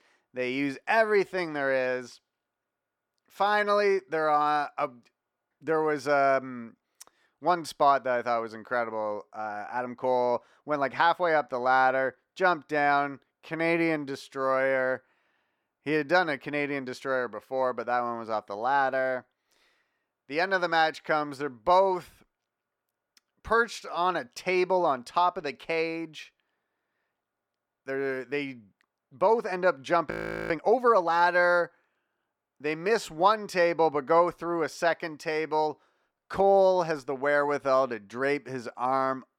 They use everything there is. Finally, there, are, uh, there was a. Um, one spot that I thought was incredible. Uh, Adam Cole went like halfway up the ladder, jumped down, Canadian Destroyer. He had done a Canadian Destroyer before, but that one was off the ladder. The end of the match comes. They're both perched on a table on top of the cage. They're, they both end up jumping over a ladder. They miss one table, but go through a second table cole has the wherewithal to drape his arm